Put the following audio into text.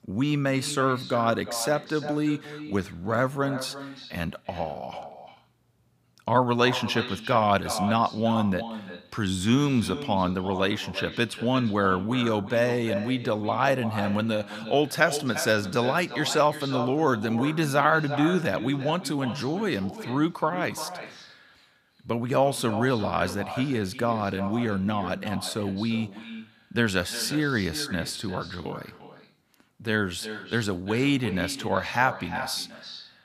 we may serve God acceptably with reverence and awe. Our relationship with God is not one that presumes upon the relationship. It's one where we obey and we delight in him when the Old Testament says delight yourself in the Lord, then we desire to do that. We want to enjoy him through Christ. But we also realize that he is God and we are not and so we there's a seriousness to our joy. There's there's a weightiness to our happiness.